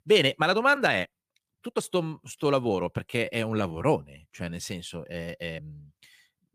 Bene, ma la domanda è tutto sto, sto lavoro perché è un lavorone, cioè nel senso eh, eh,